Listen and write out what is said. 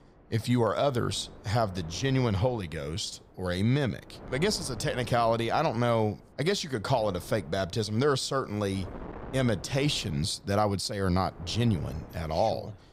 if you or others have the genuine Holy Ghost or a mimic? I guess it's a technicality. I don't know. I guess you could call it a fake baptism. There are certainly imitations that I would say are not genuine at all.